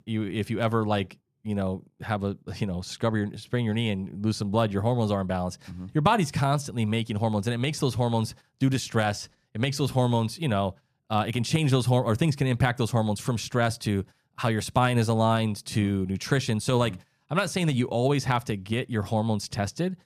you if you ever like you know have a you know scrub your sprain your knee and lose some blood your hormones are balance. Mm-hmm. your body's constantly making hormones and it makes those hormones due to stress it makes those hormones you know uh, it can change those hor- or things can impact those hormones from stress to how your spine is aligned to nutrition so like i'm not saying that you always have to get your hormones tested